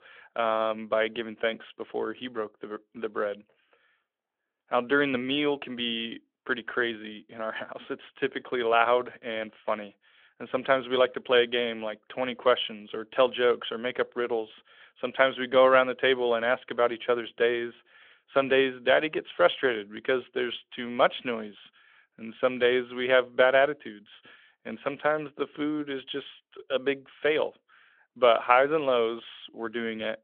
um, by giving thanks before he broke the, the bread. now during the meal can be pretty crazy in our house it's typically loud and funny and sometimes we like to play a game like twenty questions or tell jokes or make up riddles sometimes we go around the table and ask about each other's days some days daddy gets frustrated because there's too much noise and some days we have bad attitudes. And sometimes the food is just a big fail. But highs and lows, we're doing it